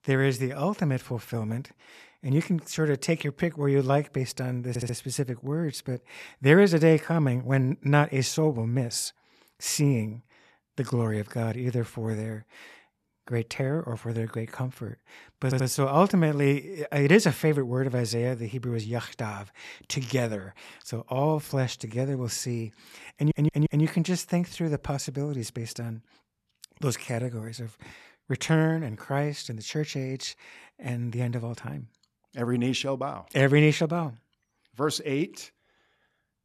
there is the ultimate fulfillment, and you can sort of take your pick where you like based on the specific words. But there is a day coming when not a soul will miss seeing the glory of God either for there. Great terror or for their great comfort. But so ultimately, it is a favorite word of Isaiah. The Hebrew is yachdav, together. So all flesh together will see. And you can just think through the possibilities based on those categories of return and Christ and the church age and the end of all time. Every knee shall bow. Every knee shall bow. Verse 8